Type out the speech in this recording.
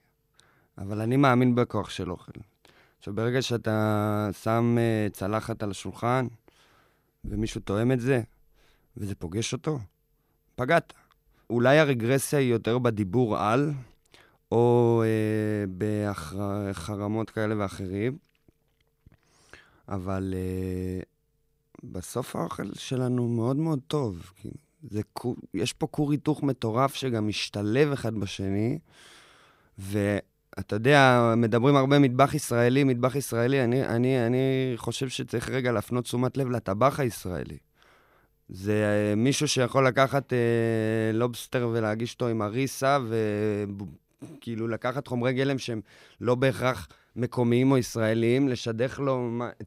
אבל אני מאמין בכוח של אוכל. עכשיו, ברגע שאתה שם צלחת על השולחן ומישהו תואם את זה, וזה פוגש אותו, פגעת. אולי הרגרסיה היא יותר בדיבור על, או אה, בחרמות כאלה ואחרים, אבל אה, בסוף האוכל שלנו מאוד מאוד טוב. זה, יש פה כור היתוך מטורף שגם משתלב אחד בשני, ואתה יודע, מדברים הרבה מטבח ישראלי, מטבח ישראלי, אני, אני, אני חושב שצריך רגע להפנות תשומת לב לטבח הישראלי. זה מישהו שיכול לקחת אה, לובסטר ולהגיש אותו עם אריסה וכאילו לקחת חומרי גלם שהם לא בהכרח מקומיים או ישראליים, לשדך לו